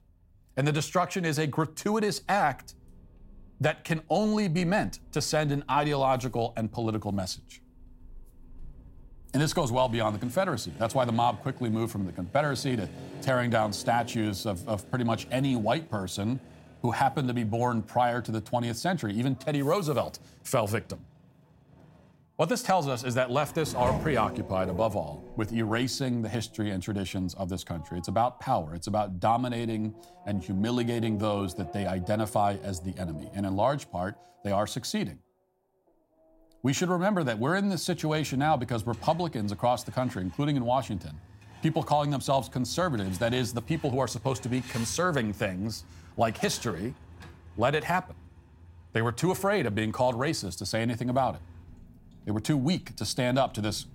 And the destruction is a gratuitous act that can only be meant to send an ideological and political message. And this goes well beyond the Confederacy. That's why the mob quickly moved from the Confederacy to. Tearing down statues of, of pretty much any white person who happened to be born prior to the 20th century. Even Teddy Roosevelt fell victim. What this tells us is that leftists are preoccupied, above all, with erasing the history and traditions of this country. It's about power, it's about dominating and humiliating those that they identify as the enemy. And in large part, they are succeeding. We should remember that we're in this situation now because Republicans across the country, including in Washington, People calling themselves conservatives, that is, the people who are supposed to be conserving things like history, let it happen. They were too afraid of being called racist to say anything about it. They were too weak to stand up to this